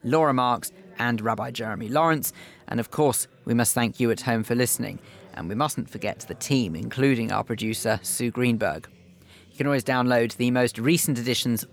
Laura Marks, and Rabbi Jeremy Lawrence. And of course, we must thank you at home for listening. And we mustn't forget the team, including our producer, Sue Greenberg can always download the most recent editions